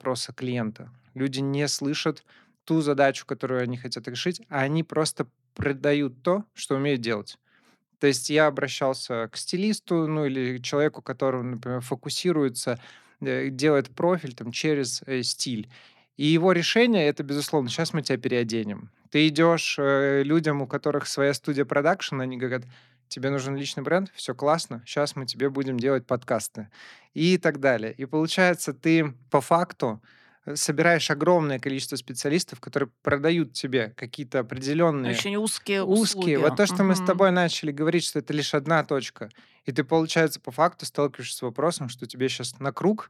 клиента. Люди не слышат ту задачу, которую они хотят решить, а они просто предают то, что умеют делать. То есть я обращался к стилисту, ну или к человеку, который, например, фокусируется, делает профиль там, через стиль. И его решение — это, безусловно, сейчас мы тебя переоденем. Ты идешь людям, у которых своя студия продакшн, они говорят, Тебе нужен личный бренд, все классно. Сейчас мы тебе будем делать подкасты и так далее. И получается, ты по факту собираешь огромное количество специалистов, которые продают тебе какие-то определенные. Очень узкие, узкие. Услуги. Вот то, что uh-huh. мы с тобой начали говорить, что это лишь одна точка, и ты, получается, по факту сталкиваешься с вопросом, что тебе сейчас на круг